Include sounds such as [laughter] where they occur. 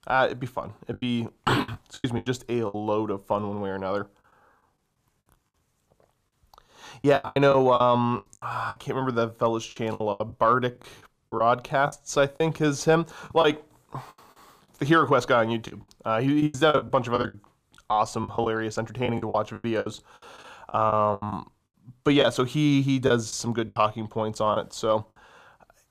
Uh, it'd be fun. It'd be. [coughs] excuse me. Just a load of fun one way or another. Yeah, I know. Um, I can't remember the fellow's channel. Uh, Bardic broadcasts, I think, is him. Like. The Hero Quest guy on YouTube. Uh, he, he's done a bunch of other awesome, hilarious, entertaining to watch videos. Um, but yeah, so he he does some good talking points on it. So